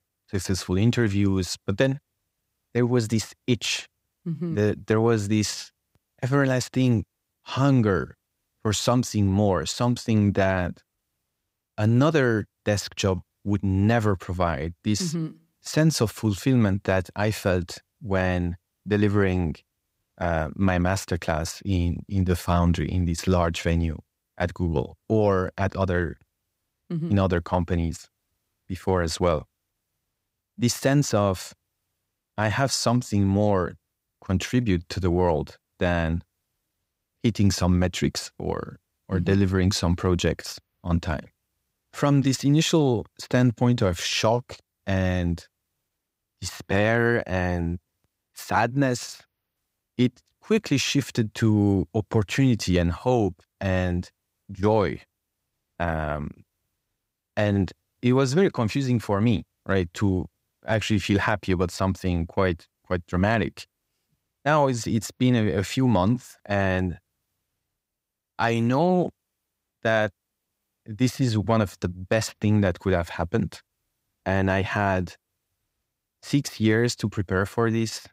successful interviews, but then there was this itch, mm-hmm. the, there was this everlasting hunger for something more something that another desk job would never provide this mm-hmm. sense of fulfillment that i felt when delivering uh, my masterclass in, in the foundry in this large venue at google or at other, mm-hmm. in other companies before as well this sense of i have something more contribute to the world than hitting some metrics or or delivering some projects on time. From this initial standpoint of shock and despair and sadness, it quickly shifted to opportunity and hope and joy. Um and it was very confusing for me, right, to actually feel happy about something quite quite dramatic. Now it's it's been a, a few months and I know that this is one of the best things that could have happened. And I had six years to prepare for this